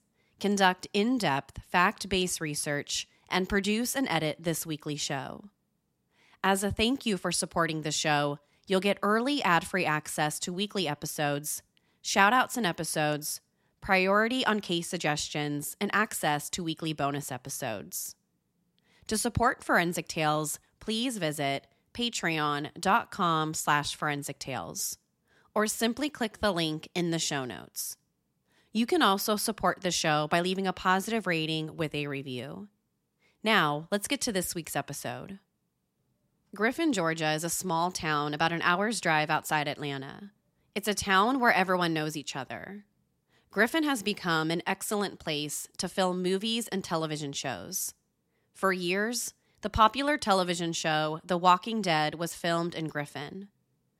conduct in-depth fact-based research, and produce and edit this weekly show. As a thank you for supporting the show, you'll get early ad-free access to weekly episodes, shout outs and episodes, priority on case suggestions, and access to weekly bonus episodes. To support forensic tales, please visit patreon.com/slash forensictales. Or simply click the link in the show notes. You can also support the show by leaving a positive rating with a review. Now, let's get to this week's episode. Griffin, Georgia is a small town about an hour's drive outside Atlanta. It's a town where everyone knows each other. Griffin has become an excellent place to film movies and television shows. For years, the popular television show The Walking Dead was filmed in Griffin.